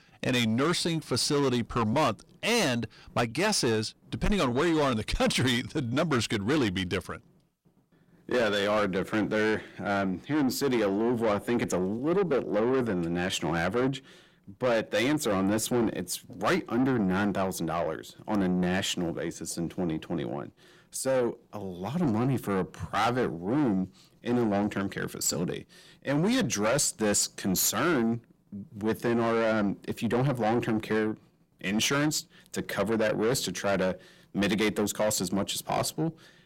and a nursing facility per month? And my guess is, depending on where you are in the country, the numbers could really be different. Yeah, they are different. There, um, here in the city of Louisville, I think it's a little bit lower than the national average. But the answer on this one, it's right under $9,000 on a national basis in 2021. So, a lot of money for a private room in a long term care facility. And we address this concern within our, um, if you don't have long term care insurance to cover that risk to try to mitigate those costs as much as possible,